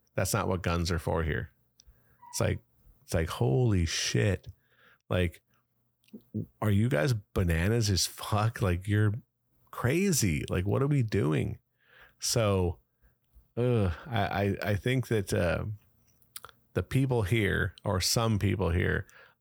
That's not what guns are for here. It's like, it's like, holy shit! Like, are you guys bananas as fuck? Like, you're crazy. Like, what are we doing? So, ugh, I, I I think that uh, the people here or some people here